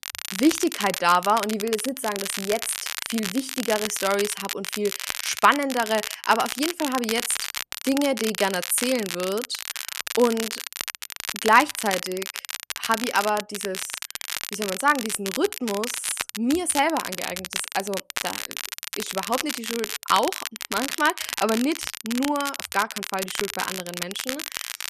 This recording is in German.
Wichtigkeit da war. Und ich will jetzt nicht sagen, dass ich jetzt viel wichtigere Stories habe und viel spannendere, aber auf jeden Fall habe ich jetzt. Dinge, die ich gerne erzählen würde und gleichzeitig habe ich aber dieses, wie soll man sagen, diesen Rhythmus mir selber angeeignet. Das, also da ist überhaupt nicht die Schuld, auch manchmal, aber nicht nur, auf gar keinen Fall die Schuld bei anderen Menschen